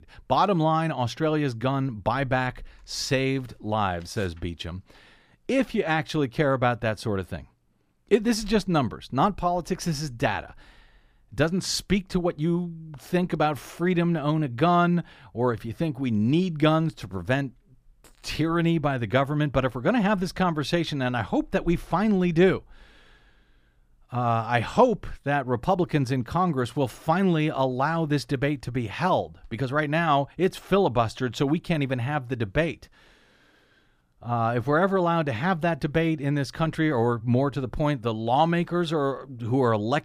Bottom line Australia's gun buyback saved lives, says Beecham, if you actually care about that sort of thing. It, this is just numbers, not politics. This is data. It doesn't speak to what you think about freedom to own a gun or if you think we need guns to prevent tyranny by the government but if we're going to have this conversation and i hope that we finally do uh, i hope that republicans in congress will finally allow this debate to be held because right now it's filibustered so we can't even have the debate uh, if we're ever allowed to have that debate in this country or more to the point the lawmakers or who are